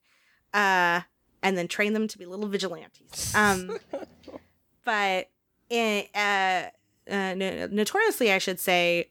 uh, and then train them to be little vigilantes. Um, but in, uh, uh, n- notoriously, I should say,